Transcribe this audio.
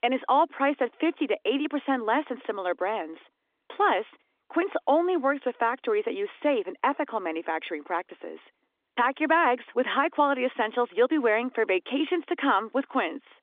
And is all priced at 50 to 80 percent less than similar brands. Plus, Quince only works with factories that use safe and ethical manufacturing practices. Pack your bags with high-quality essentials you'll be wearing for vacations to come with Quince.